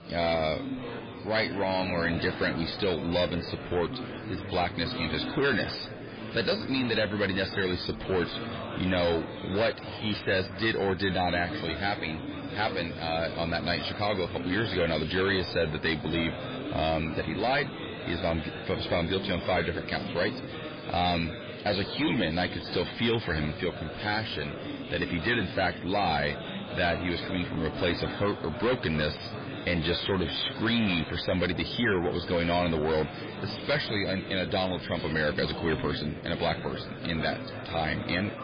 Uh, Right, wrong, or indifferent, we still love and support his blackness and his queerness. That doesn't mean that everybody necessarily supports, you know, what he says did or did not actually happen happen uh, on that night in Chicago a couple of years ago. Now the jury has said that they believe um, that he lied. He is found found guilty on five different counts. Right. Um, as a human, I can still feel for him and feel compassion that if he did in fact lie that he was coming from a place of hurt or brokenness and just sort of screaming for somebody to hear what was going on in the world especially in a donald trump america as a queer person and a black person in that time and